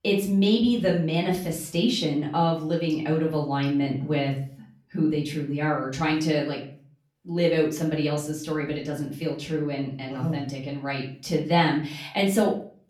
it's maybe the manifestation of living out of alignment with who they truly are or trying to like live out somebody else's story but it doesn't feel true and and uh-huh. authentic and right to them. And so